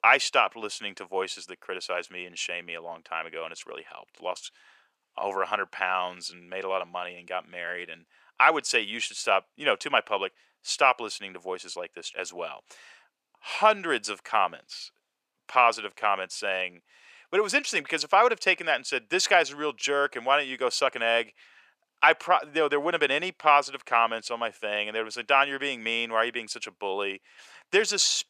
I stopped listening to voices that criticized me and shame me a long time ago, and it's really helped. Lost over a hundred pounds and made a lot of money and got married. And I would say you should stop, you know, to my public, stop listening to voices like this as well. Hundreds of comments, positive comments saying but it was interesting because if i would have taken that and said this guy's a real jerk and why don't you go suck an egg, I pro- you know, there wouldn't have been any positive comments on my thing. and there was a don, you're being mean, why are you being such a bully? there's a